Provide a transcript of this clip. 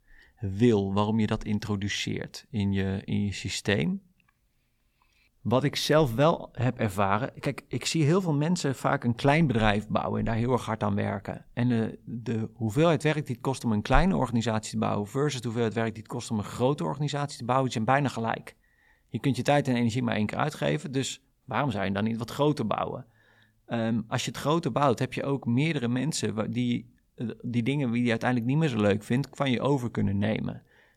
wil, waarom je dat introduceert in je, in je systeem. Wat ik zelf wel heb ervaren. Kijk, ik zie heel veel mensen vaak een klein bedrijf bouwen. En daar heel erg hard aan werken. En de, de hoeveelheid werk die het kost om een kleine organisatie te bouwen. Versus de hoeveelheid werk die het kost om een grote organisatie te bouwen. zijn bijna gelijk. Je kunt je tijd en energie maar één keer uitgeven. Dus waarom zijn dan niet wat groter bouwen? Um, als je het groter bouwt. heb je ook meerdere mensen. Die, die dingen die je uiteindelijk niet meer zo leuk vindt. van je over kunnen nemen.